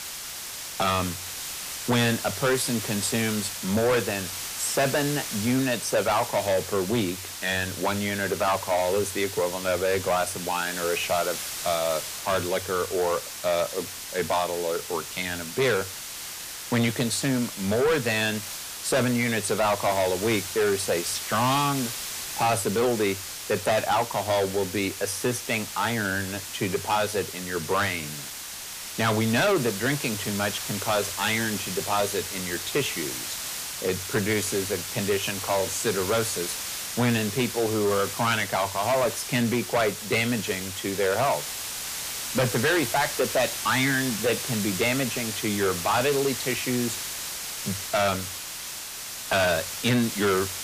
um, when a person consumes more than Seven units of alcohol per week, and one unit of alcohol is the equivalent of a glass of wine or a shot of uh, hard liquor or uh, a, a bottle or, or can of beer. When you consume more than seven units of alcohol a week, there is a strong possibility that that alcohol will be assisting iron to deposit in your brain. Now, we know that drinking too much can cause iron to deposit in your tissues it produces a condition called siderosis when in people who are chronic alcoholics can be quite damaging to their health but the very fact that that iron that can be damaging to your bodily tissues um, uh, in your